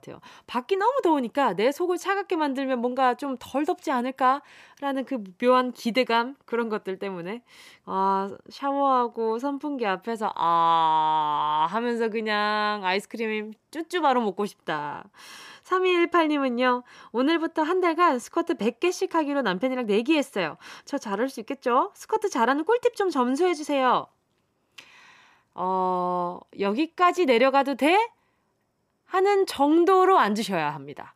밖이 너무 더우니까 내 속을 차갑게 만들면 뭔가 좀덜 덥지 않을까라는 그 묘한 기대감? 그런 것들 때문에. 아, 샤워하고 선풍기 앞에서 아, 하면서 그냥 아이스크림 쭈쭈 바로 먹고 싶다. 3218님은요. 오늘부터 한 달간 스쿼트 100개씩 하기로 남편이랑 내기 했어요. 저 잘할 수 있겠죠? 스쿼트 잘하는 꿀팁 좀 점수해주세요. 어, 여기까지 내려가도 돼? 하는 정도로 앉으셔야 합니다.